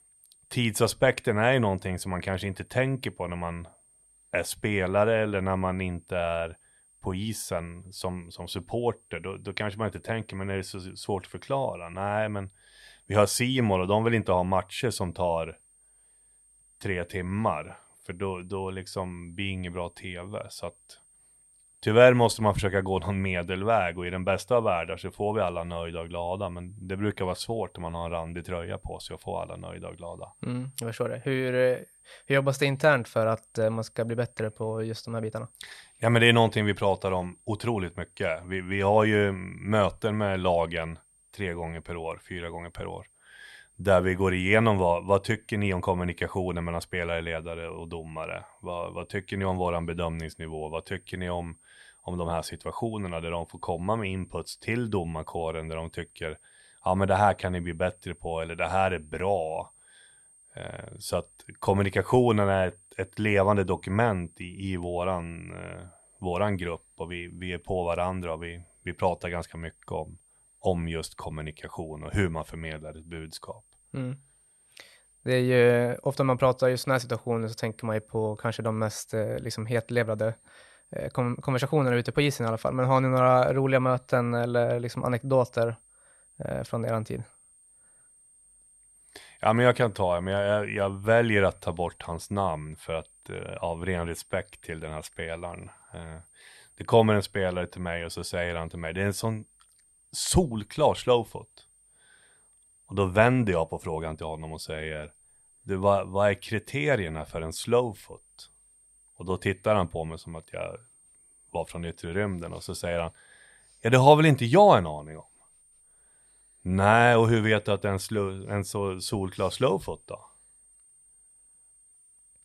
tidsaspekten är ju någonting som man kanske inte tänker på när man är spelare eller när man inte är på isen som, som supporter då, då kanske man inte tänker men är det så svårt att förklara nej men vi har Simon och de vill inte ha matcher som tar tre timmar, för då, då liksom blir det inget bra tv. Så att, tyvärr måste man försöka gå någon medelväg och i den bästa av världar så får vi alla nöjda och glada, men det brukar vara svårt om man har en randig tröja på sig och få alla nöjda och glada. Mm, jag det. Hur, hur jobbar det internt för att man ska bli bättre på just de här bitarna? Ja men Det är någonting vi pratar om otroligt mycket. Vi, vi har ju möten med lagen tre gånger per år, fyra gånger per år. Där vi går igenom vad, vad tycker ni om kommunikationen mellan spelare, ledare och domare. Vad, vad tycker ni om våran bedömningsnivå? Vad tycker ni om, om de här situationerna? Där de får komma med inputs till domarkåren. Där de tycker, ja men det här kan ni bli bättre på. Eller det här är bra. Eh, så att kommunikationen är ett, ett levande dokument i, i våran, eh, våran grupp. Och vi, vi är på varandra och vi, vi pratar ganska mycket om om just kommunikation och hur man förmedlar ett budskap. Mm. Det är ju ofta när man pratar just när situationen. så tänker man ju på kanske de mest liksom hetlevrade konversationer ute på isen i alla fall. Men har ni några roliga möten eller liksom anekdoter från er tid? Ja, men jag kan ta, men jag, jag, jag väljer att ta bort hans namn för att av ren respekt till den här spelaren. Det kommer en spelare till mig och så säger han till mig, det är en sån solklar slowfot och då vänder jag på frågan till honom och säger du vad, vad är kriterierna för en slowfot och då tittar han på mig som att jag var från yttre rymden och så säger han ja det har väl inte jag en aning om nej och hur vet du att det är en, slow, en så solklar slowfot då